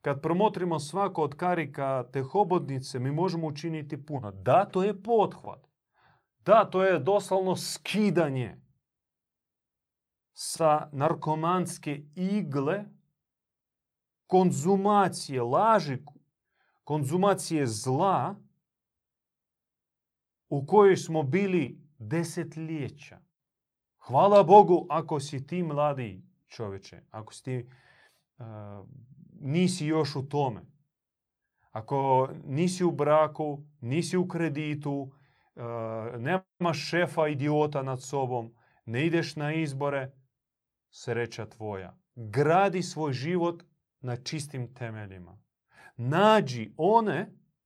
kad promotrimo svako od karika te hobodnice, mi možemo učiniti puno. Da, to je pothvat. Da, to je doslovno skidanje sa narkomanske igle konzumacije, lažiku Konzumacije zla u kojoj smo bili desetljeća. Hvala Bogu ako si ti mladi čovječe, ako si, uh, nisi još u tome. Ako nisi u braku, nisi u kreditu, uh, nemaš šefa idiota nad sobom, ne ideš na izbore, sreća tvoja. Gradi svoj život na čistim temeljima nađi one